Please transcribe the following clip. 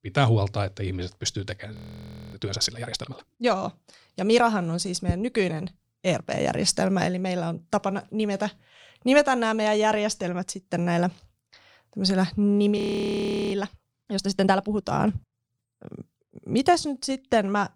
pitää huolta, että ihmiset pystyy tekemään työnsä sillä järjestelmällä. Joo, ja Mirahan on siis meidän nykyinen ERP-järjestelmä, eli meillä on tapana nimetä, nimetä nämä meidän järjestelmät sitten näillä nimillä, josta sitten täällä puhutaan. Mitäs nyt sitten mä